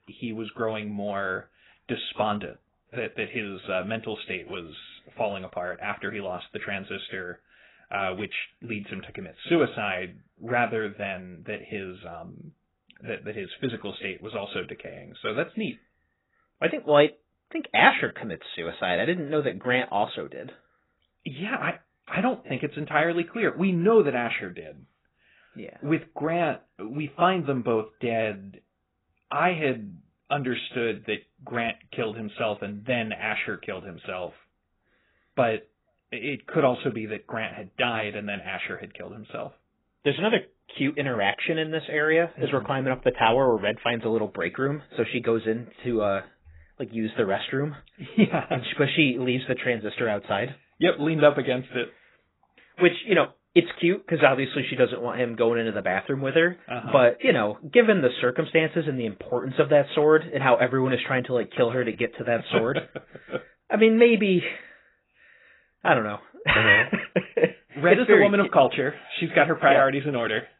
he was growing more despondent, that that his uh, mental state was falling apart after he lost the transistor, uh, which leads him to commit suicide, rather than that his um, that that his physical state was also decaying. So that's neat. I think Light well, I think Asher commits suicide I didn't know that Grant also did yeah I I don't think it's entirely clear we know that Asher did yeah with Grant we find them both dead I had understood that Grant killed himself and then Asher killed himself but it could also be that Grant had died and then Asher had killed himself there's another cute interaction in this area as mm-hmm. we're climbing up the tower where red finds a little break room so she goes into a uh, like use the restroom, yeah. And she, but she leaves the transistor outside. Yep, leaned up against it. Which you know, it's cute because obviously she doesn't want him going into the bathroom with her. Uh-huh. But you know, given the circumstances and the importance of that sword, and how everyone is trying to like kill her to get to that sword, I mean, maybe I don't know. uh-huh. Red it's is a woman cu- of culture. She's got her priorities yeah. in order.